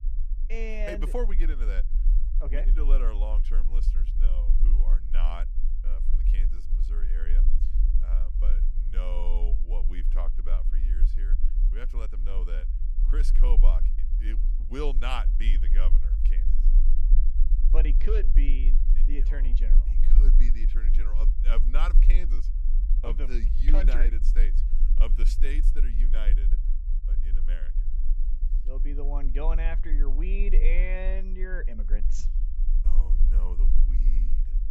And hey, before we get into that, okay, we need to let our long term listeners know who are not uh, from the Kansas and Missouri area, uh, but know what we've talked about for years here. We have to let them know that Chris Kobach it, it will not be the governor of Kansas but he could be the attorney general he could be the attorney general of, of not of kansas of, of the, the united country. states of the states that are united in america he'll be the one going after your weed and your immigrants oh no the weed